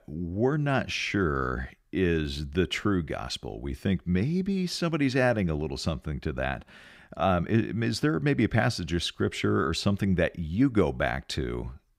we're not sure is the true gospel. We think maybe somebody's adding a little something to that. Um, is there maybe a passage of scripture or something that you go back to